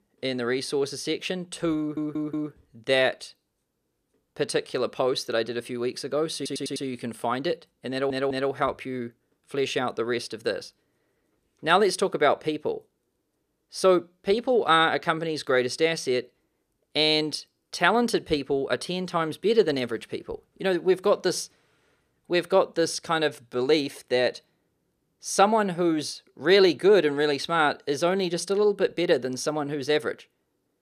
in the resources section to that particular post that I did a few weeks ago so you can find it and that'll help you flesh out the rest of this. Now let's talk about people. So people are a company's greatest asset and talented people are 10 times better than average people. You know, we've got this we've got this kind of belief that Someone who's really good and really smart is only just a little bit better than someone who's average.